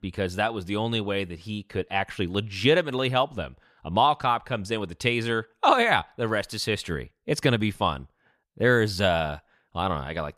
because that was the only way that he could actually legitimately help them. A mall cop comes in with a taser. Oh, yeah. The rest is history. It's going to be fun. There's uh I don't know. I got like